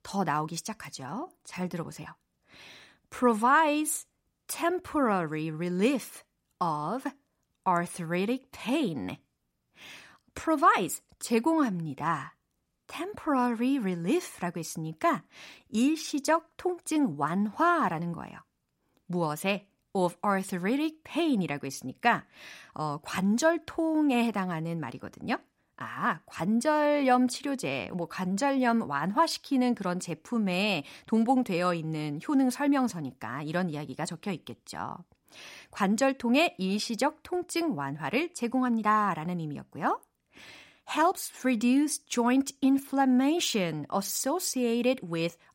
더 나오기 시작하죠. 잘 들어보세요. provides temporary relief of arthritic pain. provides, 제공합니다. temporary relief라고 했으니까 일시적 통증 완화라는 거예요. 무엇에? of arthritic pain 이라고 했으니까, 어, 관절통에 해당하는 말이거든요. 아, 관절염 치료제, 뭐 관절염 완화시키는 그런 제품에 동봉되어 있는 효능 설명서니까 이런 이야기가 적혀 있겠죠. 관절통에 일시적 통증 완화를 제공합니다. 라는 의미였고요. helps reduce joint inflammation associated with